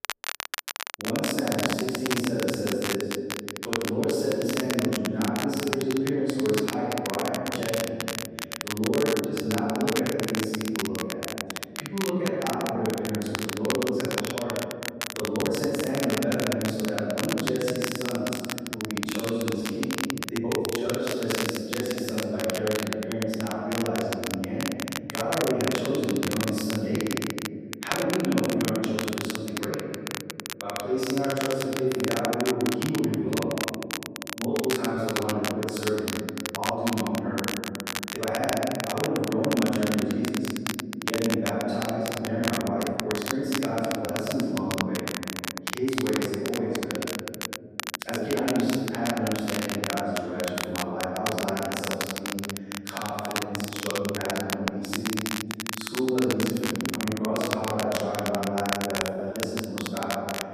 One Samuel sixteen seven says this, but the Lord said to Samuel, "Do not consider his appearance or his height, for I have rejected him." The Lord does not look at the things people look at. People look at outward appearance, but the Lord looks at the heart. The Lord sent Samuel to Bethlehem so that one of Jesse's sons would be chosen as king. They both judged Jesse's, Jesse's sons by character and appearance, not realizing in the end, God already had chosen the youngest son, David. How do we know if we aren't chosen for something great? By placing our trust and faith in God, we will, he will reveal all. Multiple times I wanted to quit serving, all due to my own hurt. If I had, I wouldn't have grown in my journey with Jesus. Getting baptized, marrying my wife, or experiencing God's blessings along the way, his way is always better. As a kid, I didn't have an understanding of God's direction for my life. I was lacking self esteem, confidence, struggling with asthma and obesity. School wasn't easy for me. I mean, regardless of how hard I tried, my lack of athleticism or style